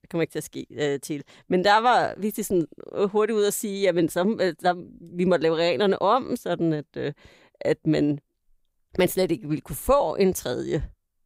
det kommer ikke til at ske øh, til. Men der var sådan hurtigt ud at sige, at vi måtte lave reglerne om, sådan at, øh, at man, man slet ikke ville kunne få en tredje